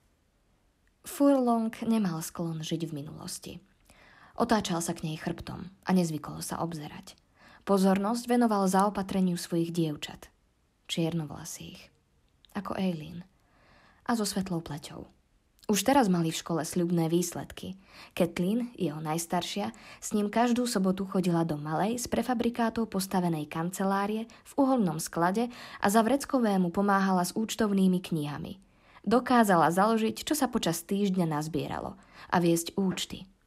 Furlong nemal sklon žiť v minulosti. Otáčal sa k nej chrbtom a nezvykolo sa obzerať. Pozornosť venoval zaopatreniu svojich dievčat. Si ich Ako Eileen. A so svetlou pleťou. Už teraz mali v škole sľubné výsledky. Kathleen, jeho najstaršia, s ním každú sobotu chodila do malej s prefabrikátou postavenej kancelárie v uholnom sklade a za vreckovému pomáhala s účtovnými knihami. Dokázala založiť, čo sa počas týždňa nazbieralo a viesť účty.